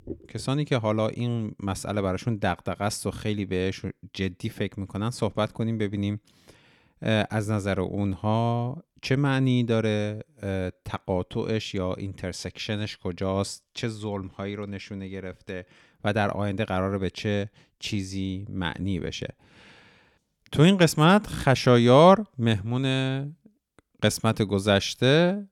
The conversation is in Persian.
کسانی که حالا این مسئله براشون دقدق است و خیلی بهش جدی فکر میکنن صحبت کنیم ببینیم از نظر اونها چه معنی داره تقاطعش یا اینترسکشنش کجاست چه ظلمهایی رو نشونه گرفته و در آینده قرار به چه چیزی معنی بشه تو این قسمت خشایار مهمون قسمت گذشته